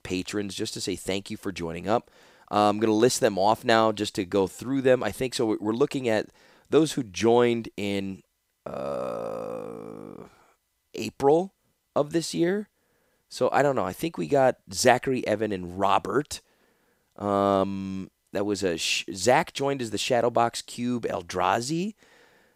patrons just to say thank you for joining up. Uh, I'm going to list them off now just to go through them. I think so. We're looking at. Those who joined in uh, April of this year. So I don't know. I think we got Zachary, Evan, and Robert. Um, that was a sh- Zach joined as the Shadowbox Cube Eldrazi.